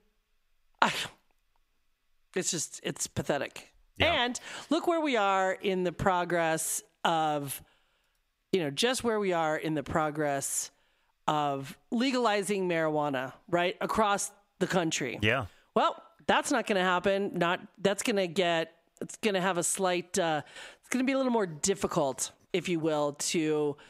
I, it's just, it's pathetic. Yeah. And look where we are in the progress of, you know, just where we are in the progress of legalizing marijuana, right across the country. Yeah. Well, that's not going to happen. Not that's going to get it's going to have a slight, uh, it's going to be a little more difficult, if you will, to